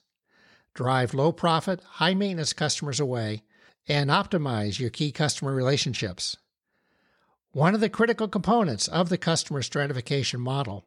drive low profit, high maintenance customers away, and optimize your key customer relationships. One of the critical components of the customer stratification model